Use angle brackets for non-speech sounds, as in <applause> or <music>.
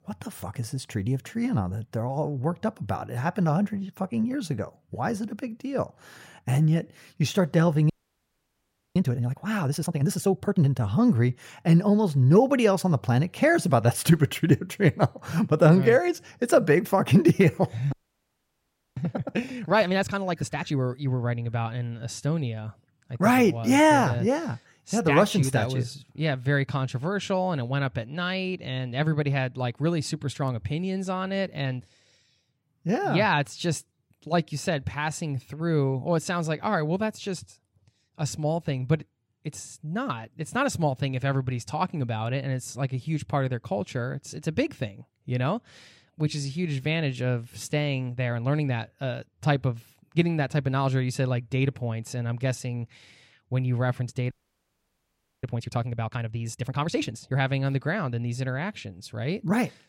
What the fuck is this Treaty of Trianon that they're all worked up about? It happened hundred fucking years ago. Why is it a big deal? And yet you start delving into it, and you're like, wow, this is something, and this is so pertinent to Hungary, and almost nobody else on the planet cares about that stupid Treaty of Trianon. But the mm-hmm. Hungarians, it's a big fucking deal, <laughs> <laughs> right? I mean, that's kind of like the statue you were, you were writing about in Estonia, I think right? Was, yeah, the- yeah. Yeah, the statue Russian statue. Yeah, very controversial, and it went up at night, and everybody had like really super strong opinions on it. And yeah, yeah, it's just like you said, passing through. Oh, it sounds like all right. Well, that's just a small thing, but it's not. It's not a small thing if everybody's talking about it, and it's like a huge part of their culture. It's it's a big thing, you know, which is a huge advantage of staying there and learning that uh type of getting that type of knowledge. Or you said like data points, and I'm guessing. When you reference data points, you're talking about kind of these different conversations you're having on the ground and these interactions, right? Right,